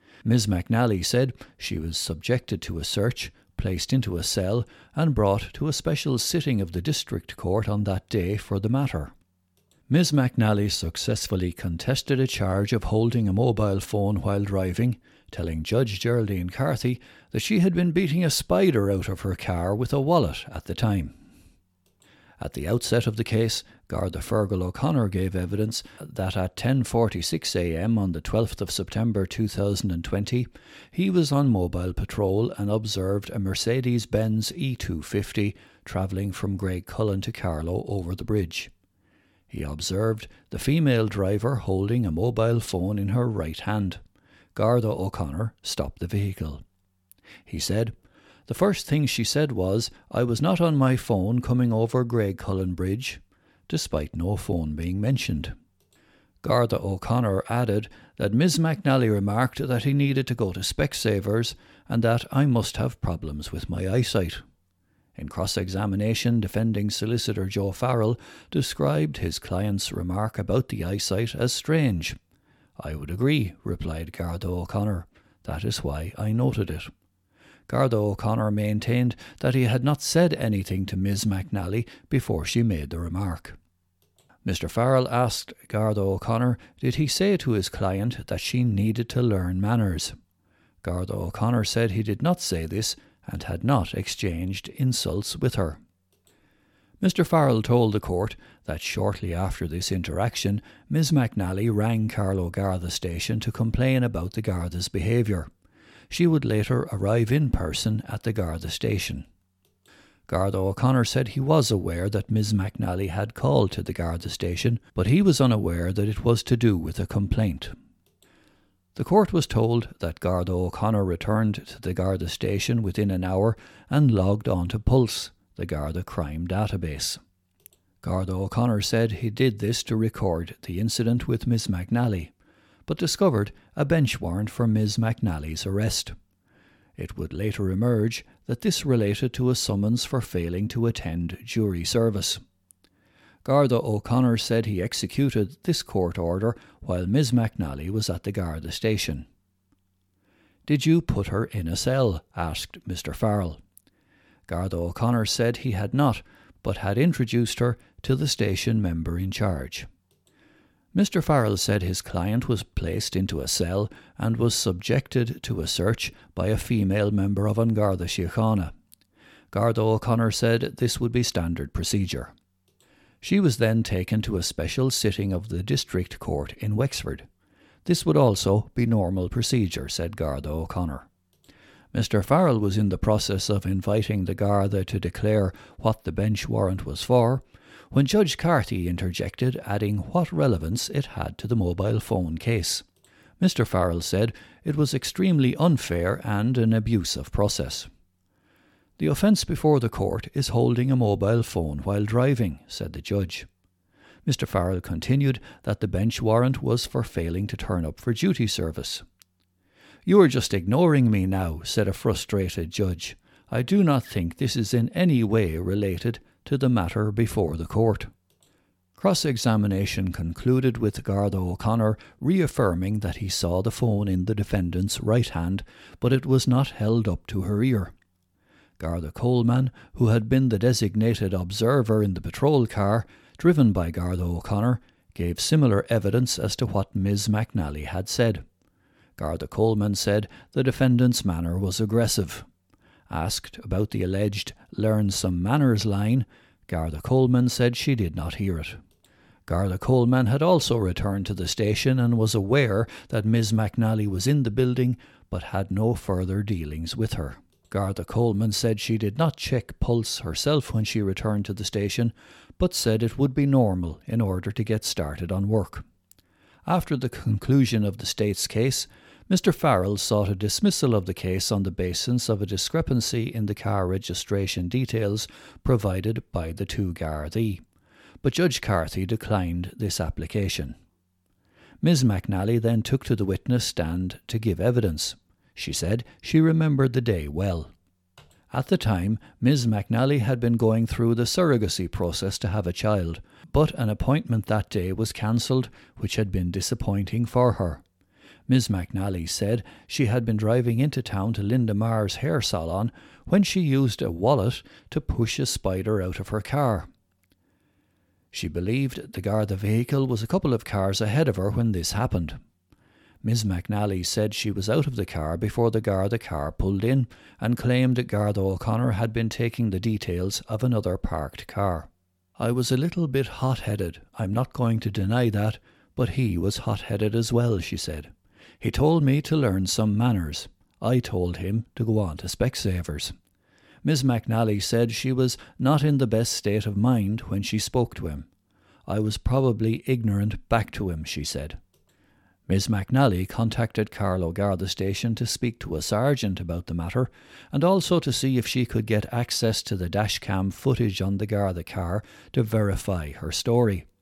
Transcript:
Ms. McNally said she was subjected to a search, placed into a cell, and brought to a special sitting of the district court on that day for the matter. Ms. McNally successfully contested a charge of holding a mobile phone while driving, telling Judge Geraldine Carthy that she had been beating a spider out of her car with a wallet at the time. At the outset of the case Garda Fergal O'Connor gave evidence that at 10:46 a.m. on the 12th of September 2020 he was on mobile patrol and observed a Mercedes-Benz E250 travelling from Grey Cullen to Carlow over the bridge. He observed the female driver holding a mobile phone in her right hand. Garda O'Connor stopped the vehicle. He said the first thing she said was, I was not on my phone coming over Greg Cullen Bridge, despite no phone being mentioned. Garda O'Connor added that Ms. McNally remarked that he needed to go to Specsavers and that I must have problems with my eyesight. In cross examination, defending solicitor Joe Farrell described his client's remark about the eyesight as strange. I would agree, replied Garda O'Connor. That is why I noted it. Gardo O’Connor maintained that he had not said anything to Ms McNally before she made the remark. Mr. Farrell asked Gardo O’Connor did he say to his client that she needed to learn manners. Gardo O’Connor said he did not say this, and had not exchanged insults with her. Mr. Farrell told the court that shortly after this interaction, Ms McNally rang Carlo Gartha station to complain about the Garda’s behavior. She would later arrive in person at the Garda station. Garda O'Connor said he was aware that Miss McNally had called to the Garda station, but he was unaware that it was to do with a complaint. The court was told that Garda O'Connor returned to the Garda station within an hour and logged on to PULSE, the Garda crime database. Garda O'Connor said he did this to record the incident with Miss McNally but discovered a bench warrant for ms mcnally's arrest it would later emerge that this related to a summons for failing to attend jury service garda o'connor said he executed this court order while ms mcnally was at the garda station. did you put her in a cell asked mr farrell garda o'connor said he had not but had introduced her to the station member in charge. Mr. Farrell said his client was placed into a cell and was subjected to a search by a female member of Ungartha Shikhana. Gartha O'Connor said this would be standard procedure. She was then taken to a special sitting of the district court in Wexford. This would also be normal procedure, said Gartha O'Connor. Mr. Farrell was in the process of inviting the Garda to declare what the bench warrant was for. When judge carthy interjected adding what relevance it had to the mobile phone case mr farrell said it was extremely unfair and an abuse of process the offence before the court is holding a mobile phone while driving said the judge mr farrell continued that the bench warrant was for failing to turn up for duty service you are just ignoring me now said a frustrated judge i do not think this is in any way related to the matter before the court. Cross-examination concluded with Garda O'Connor reaffirming that he saw the phone in the defendant's right hand, but it was not held up to her ear. Garda Coleman, who had been the designated observer in the patrol car, driven by Garda O'Connor, gave similar evidence as to what Ms. McNally had said. Garda Coleman said the defendant's manner was aggressive asked about the alleged learn some manners line gartha coleman said she did not hear it gartha coleman had also returned to the station and was aware that miss mcnally was in the building but had no further dealings with her. gartha coleman said she did not check pulse herself when she returned to the station but said it would be normal in order to get started on work after the conclusion of the state's case. Mr. Farrell sought a dismissal of the case on the basis of a discrepancy in the car registration details provided by the two Garthie, but Judge Carthy declined this application. Ms. McNally then took to the witness stand to give evidence. She said she remembered the day well. At the time, Ms. McNally had been going through the surrogacy process to have a child, but an appointment that day was cancelled, which had been disappointing for her. Ms. McNally said she had been driving into town to Linda Marr's hair salon when she used a wallet to push a spider out of her car. She believed the the vehicle was a couple of cars ahead of her when this happened. Ms. McNally said she was out of the car before the the car pulled in and claimed that Garda O'Connor had been taking the details of another parked car. I was a little bit hot-headed, I'm not going to deny that, but he was hot-headed as well, she said. He told me to learn some manners. I told him to go on to Specsavers. Miss McNally said she was not in the best state of mind when she spoke to him. I was probably ignorant back to him, she said. Miss McNally contacted Carlo the station to speak to a sergeant about the matter, and also to see if she could get access to the dashcam footage on the the car to verify her story.